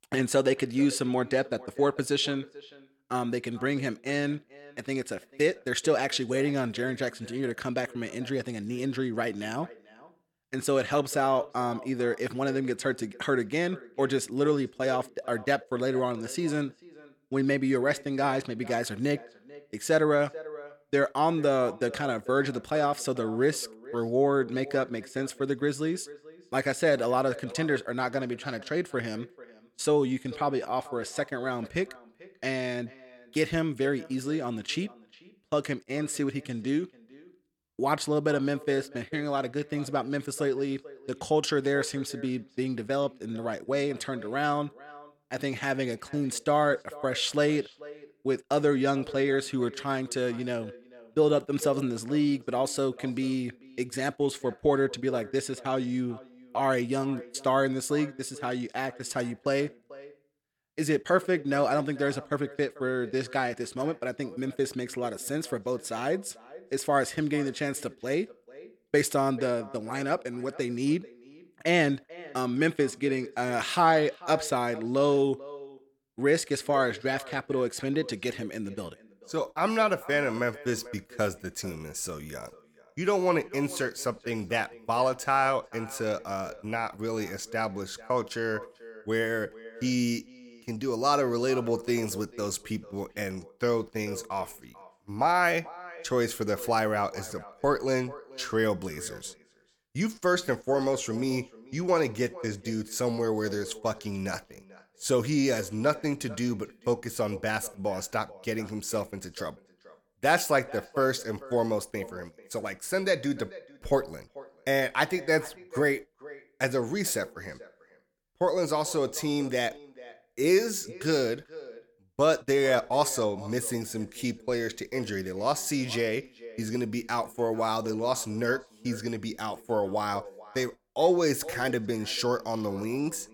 and so they could use some more depth at the forward position. Um, they can bring him in. I think it's a fit. They're still actually waiting on Jaron Jackson Jr. to come back from an injury, I think a knee injury right now. And so it helps out um, either if one of them gets hurt to hurt again, or just literally play off our depth for later on in the season. When maybe you're resting guys, maybe guys are nicked, etc. They're on the the kind of verge of the playoffs. So the risk, reward, makeup makes sense for the Grizzlies. Like I said, a lot of contenders are not going to be trying to trade for him. So you can probably offer a second round pick and Get him very easily on the cheap, plug him in, see what he can do. Watch a little bit of Memphis, been hearing a lot of good things about Memphis lately. The culture there seems to be being developed in the right way and turned around. I think having a clean start, a fresh slate with other young players who are trying to, you know, build up themselves in this league, but also can be examples for Porter to be like, this is how you are a young star in this league. This is how you act. This is how you play is it perfect no i don't think there is a perfect fit for this guy at this moment but i think memphis makes a lot of sense for both sides as far as him getting the chance to play based on the the lineup and what they need and um, memphis getting a high upside low risk as far as draft capital expended to get him in the building so i'm not a fan of memphis because the team is so young you don't want to insert something that volatile into a not really established culture where he can do a lot of relatable things with those people and throw things off for you my choice for the fly route is the portland trailblazers you first and foremost for me you want to get this dude somewhere where there's fucking nothing so he has nothing to do but focus on basketball and stop getting himself into trouble that's like the first and foremost thing for him so like send that dude to portland and i think that's great as a reset for him portland's also a team that is good, but they are also missing some key players to injury. They lost CJ, he's going to be out for a while. They lost Nurk, he's going to be out for a while. They've always kind of been short on the wings,